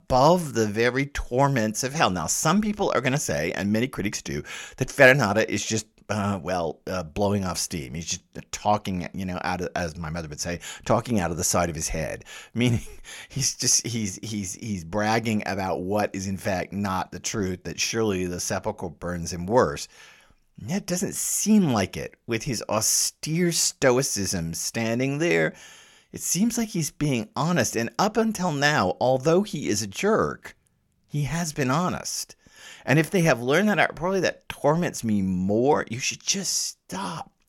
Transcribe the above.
the very torments of hell. Now, some people are going to say, and many critics do, that Farinata is just. Uh, well uh, blowing off steam he's just talking you know out of, as my mother would say talking out of the side of his head meaning he's just he's he's he's bragging about what is in fact not the truth that surely the sepulchre burns him worse and yet doesn't seem like it with his austere stoicism standing there it seems like he's being honest and up until now although he is a jerk he has been honest and if they have learned that art, probably that torments me more. You should just stop